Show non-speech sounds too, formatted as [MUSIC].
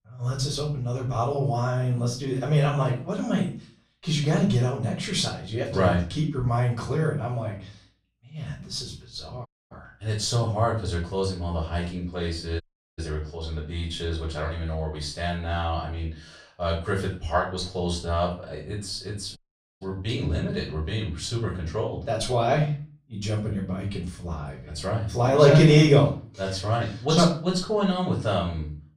let's just open another bottle of wine. Let's do. I mean, I'm like, what am I? Because you got to get out and exercise. You have to, right. have to keep your mind clear. And I'm like. Man, this is bizarre. And it's so hard cuz they're closing all the hiking places, they were closing the beaches, which I don't even know where we stand now. I mean, uh, Griffith Park was closed up. It's it's we're being limited. We're being super controlled. That's why you jump on your bike and fly. Baby. That's right. Fly like an eagle. [LAUGHS] That's right. What's so, what's going on with um